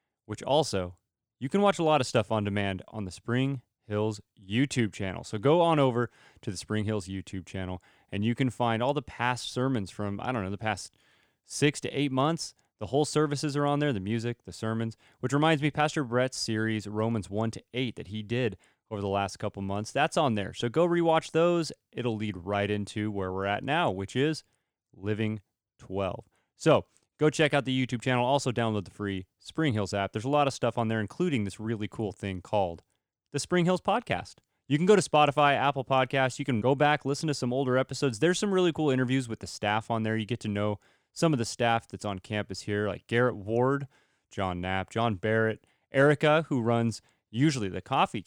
which also you can watch a lot of stuff on demand on the Spring Hills YouTube channel. So go on over to the Spring Hills YouTube channel and you can find all the past sermons from, I don't know, the past six to eight months. The whole services are on there—the music, the sermons—which reminds me, Pastor Brett's series Romans one to eight that he did over the last couple months—that's on there. So go rewatch those; it'll lead right into where we're at now, which is Living Twelve. So go check out the YouTube channel, also download the free Spring Hills app. There's a lot of stuff on there, including this really cool thing called the Spring Hills podcast. You can go to Spotify, Apple Podcasts. You can go back, listen to some older episodes. There's some really cool interviews with the staff on there. You get to know. Some of the staff that's on campus here, like Garrett Ward, John Knapp, John Barrett, Erica, who runs usually the coffee